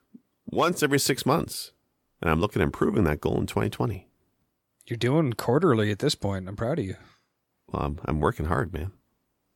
once every six months. And I'm looking at improving that goal in twenty twenty. You're doing quarterly at this point. I'm proud of you. Well, I'm working hard, man.